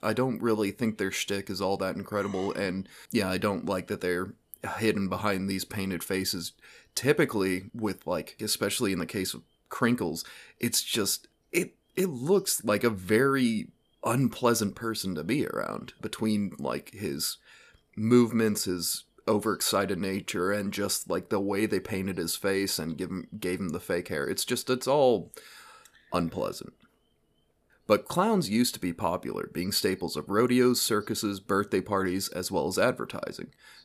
I don't really think their shtick is all that incredible. And yeah, I don't like that they're hidden behind these painted faces. Typically, with like, especially in the case of Crinkles, it's just, it, it looks like a very unpleasant person to be around between like his movements, his overexcited nature, and just like the way they painted his face and give him gave him the fake hair. It's just, it's all unpleasant. But clowns used to be popular, being staples of rodeos, circuses, birthday parties, as well as advertising.